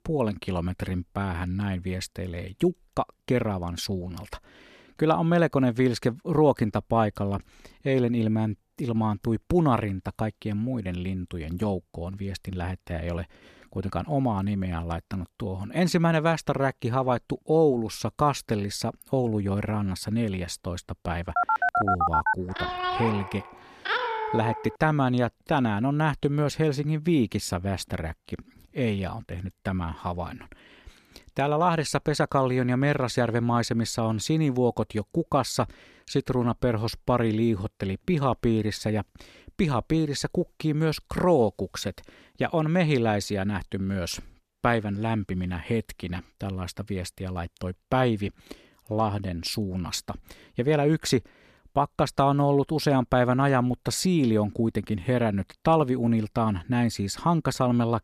puolen kilometrin päähän, näin viesteilee Jukka Keravan suunnalta. Kyllä on melkoinen vilske ruokinta paikalla. Eilen ilmaantui punarinta kaikkien muiden lintujen joukkoon. Viestin lähettäjä ei ole kuitenkaan omaa nimeään laittanut tuohon. Ensimmäinen västaräkki havaittu Oulussa, Kastellissa, Oulujoen rannassa 14. päivä kuluvaa kuuta. Helge lähetti tämän ja tänään on nähty myös Helsingin Viikissa västeräkki. Eija on tehnyt tämän havainnon. Täällä Lahdessa Pesäkallion ja Merrasjärven maisemissa on sinivuokot jo kukassa. Sitruunaperhos pari liihotteli pihapiirissä ja pihapiirissä kukkii myös krookukset. Ja on mehiläisiä nähty myös päivän lämpiminä hetkinä. Tällaista viestiä laittoi Päivi Lahden suunnasta. Ja vielä yksi Pakkasta on ollut usean päivän ajan, mutta siili on kuitenkin herännyt talviuniltaan, näin siis Hankasalmella